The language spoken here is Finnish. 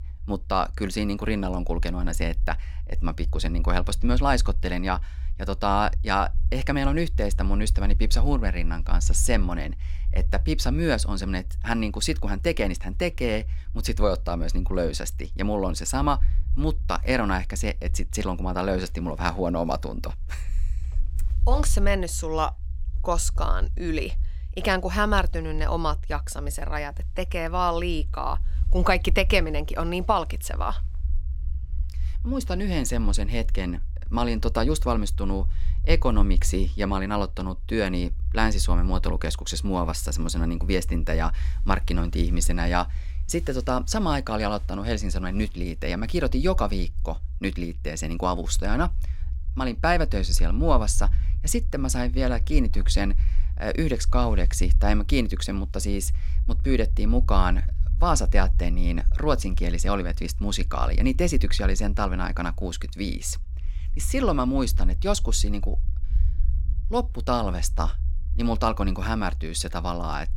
mutta kyllä siinä niinku rinnalla on kulkenut aina se, että et mä pikkusen niinku helposti myös laiskottelen ja, ja tota, ja ehkä meillä on yhteistä mun ystäväni Pipsa Hurven rinnan kanssa semmonen, että Pipsa myös on semmonen, että hän niinku sit kun hän tekee, niin hän tekee, mutta sit voi ottaa myös niinku löysästi ja mulla on se sama, mutta erona ehkä se, että sit silloin kun mä otan löysästi, mulla on vähän huono omatunto. Onko se mennyt sulla koskaan yli? Ikään kuin hämärtynyt ne omat jaksamisen rajat, että tekee vaan liikaa, kun kaikki tekeminenkin on niin palkitsevaa. Mä muistan yhden semmoisen hetken. Mä olin tota just valmistunut ekonomiksi ja mä olin aloittanut työni Länsi-Suomen muotolukeskuksessa muovassa semmoisena niin viestintä- ja markkinointi-ihmisenä. Ja sitten tota sama aikaa oli aloittanut Helsingin sanoen nyt liite ja mä kirjoitin joka viikko nyt liitteeseen niin avustajana. Mä olin päivätöissä siellä muovassa ja sitten mä sain vielä kiinnityksen yhdeksi kaudeksi, tai ei mä kiinnityksen, mutta siis mut pyydettiin mukaan vaasa niin ruotsinkielisen Oliver Twist musikaali. Ja niitä esityksiä oli sen talven aikana 65. Niin silloin mä muistan, että joskus niin loppu talvesta niin multa alkoi niinku hämärtyä se tavallaan,